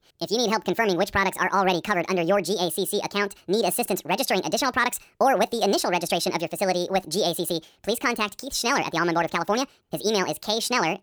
If you need help confirming which products are already covered under your GACC account, need assistance registering additional products, or with the initial registration of your facility with GACC, please contact Keith Schneller at the Almond Board of California. His email is kschneller,